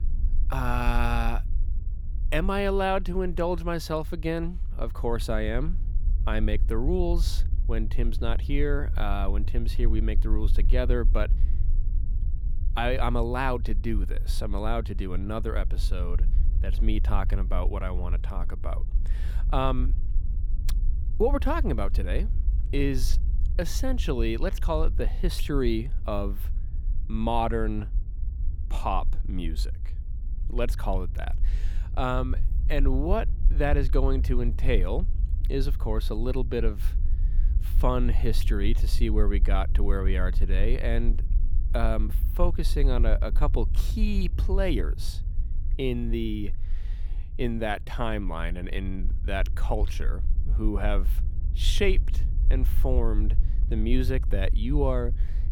am I allowed to indulge myself again? Of course I am. I make the rules. When Tim's not here, uh, when Tim's here, we make the rules together. But I, I'm allowed to do this. I'm allowed to do another episode that's me talking about what I want to talk about. Um, what we're talking about today is essentially, let's call it the history of modern pop music. Let's call it that. Um, and what that is going to entail is, of course, a little bit of. Fun history to see where we got to where we are today, and um, focusing on a, a couple key players in the in that timeline and in that culture who have shaped and formed the music that you are